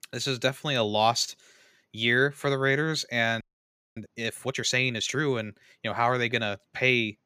This is definitely a lost year for the raiders and if what you're saying is true and you know how are they gonna pay